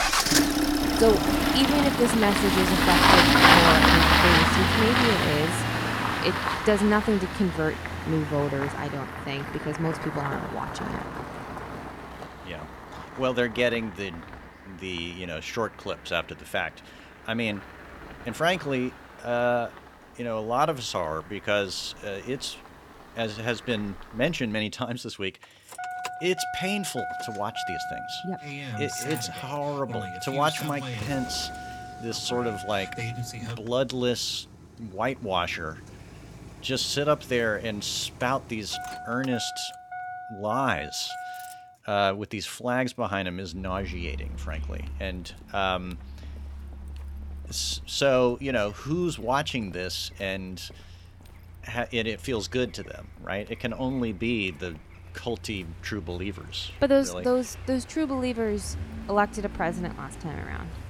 So even if this message is effective for his base, which maybe it is, it does nothing to convert new voters, I don't think, because most people aren't watching it. Yeah. Well, they're getting the the, you know, short clips after the fact. I mean, and frankly, uh you know, a lot of us are because uh, it's, as it has been mentioned many times this week, it's painful to watch these things. Yeah, it, it's horrible to watch Mike Pence, this sort of like bloodless whitewasher, just sit up there and spout these earnest lies. uh, With these flags behind him, is nauseating, frankly, and. um so you know who's watching this, and, ha- and it feels good to them, right? It can only be the culty true believers. But those really. those those true believers elected a president last time around,